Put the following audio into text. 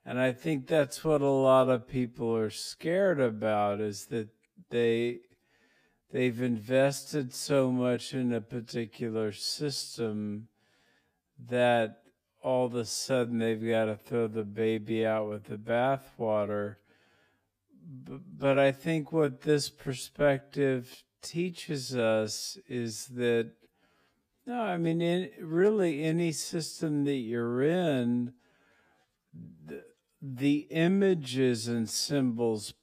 And I think that's what a lot of people are scared about is that they they've invested so much in a particular system that all of a sudden they've got to throw the baby out with the bathwater. But I think what this perspective teaches us is that no, I mean really any system that you're in the images and symbols